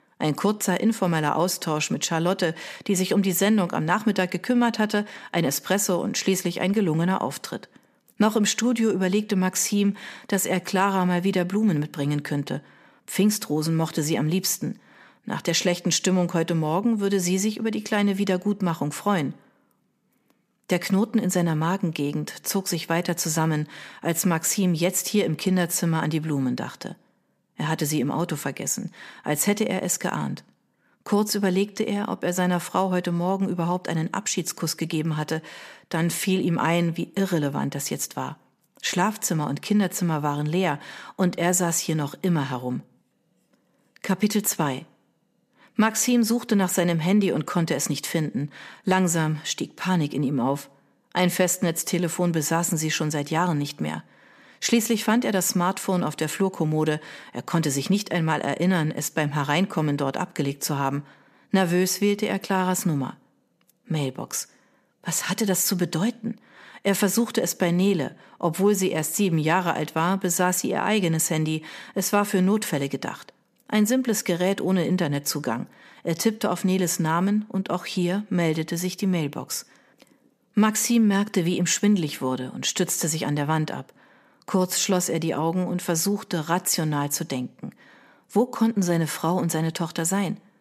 Ein kurzer informeller Austausch mit Charlotte, die sich um die Sendung am Nachmittag gekümmert hatte, ein Espresso und schließlich ein gelungener Auftritt. Noch im Studio überlegte Maxim, dass er Clara mal wieder Blumen mitbringen könnte. Pfingstrosen mochte sie am liebsten. Nach der schlechten Stimmung heute Morgen würde sie sich über die kleine Wiedergutmachung freuen. Der Knoten in seiner Magengegend zog sich weiter zusammen, als Maxim jetzt hier im Kinderzimmer an die Blumen dachte. Er hatte sie im Auto vergessen, als hätte er es geahnt. Kurz überlegte er, ob er seiner Frau heute Morgen überhaupt einen Abschiedskuss gegeben hatte, dann fiel ihm ein, wie irrelevant das jetzt war. Schlafzimmer und Kinderzimmer waren leer und er saß hier noch immer herum. Kapitel 2 Maxim suchte nach seinem Handy und konnte es nicht finden. Langsam stieg Panik in ihm auf. Ein Festnetztelefon besaßen sie schon seit Jahren nicht mehr. Schließlich fand er das Smartphone auf der Flurkommode. Er konnte sich nicht einmal erinnern, es beim Hereinkommen dort abgelegt zu haben. Nervös wählte er Claras Nummer. Mailbox. Was hatte das zu bedeuten? Er versuchte es bei Nele. Obwohl sie erst sieben Jahre alt war, besaß sie ihr eigenes Handy. Es war für Notfälle gedacht ein simples Gerät ohne Internetzugang. Er tippte auf Neles Namen und auch hier meldete sich die Mailbox. Maxim merkte, wie ihm schwindlig wurde und stützte sich an der Wand ab. Kurz schloss er die Augen und versuchte rational zu denken. Wo konnten seine Frau und seine Tochter sein?